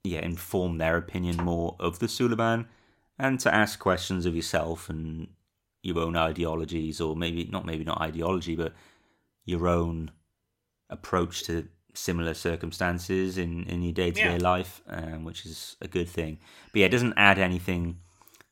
yeah inform their opinion more of the Suleiman and to ask questions of yourself and your own ideologies or maybe not maybe not ideology but your own approach to similar circumstances in, in your day-to-day yeah. life um, which is a good thing but yeah it doesn't add anything